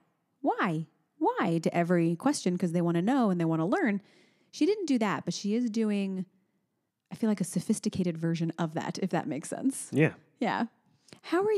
why. Why? To every question, because they want to know and they want to learn. She didn't do that, but she is doing, I feel like, a sophisticated version of that, if that makes sense. Yeah. Yeah. How